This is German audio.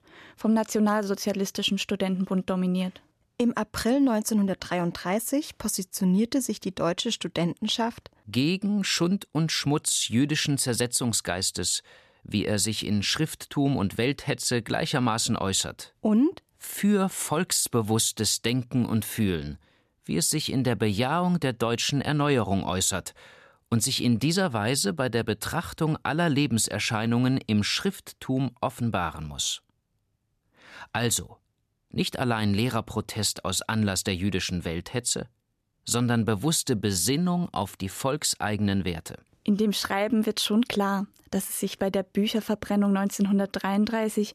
vom Nationalsozialistischen Studentenbund dominiert. Im April 1933 positionierte sich die deutsche Studentenschaft gegen Schund und Schmutz jüdischen Zersetzungsgeistes, wie er sich in Schrifttum und Welthetze gleichermaßen äußert, und für volksbewusstes Denken und Fühlen, wie es sich in der Bejahung der deutschen Erneuerung äußert. Und sich in dieser Weise bei der Betrachtung aller Lebenserscheinungen im Schrifttum offenbaren muss. Also, nicht allein Lehrerprotest aus Anlass der jüdischen Welthetze, sondern bewusste Besinnung auf die volkseigenen Werte. In dem Schreiben wird schon klar, dass es sich bei der Bücherverbrennung 1933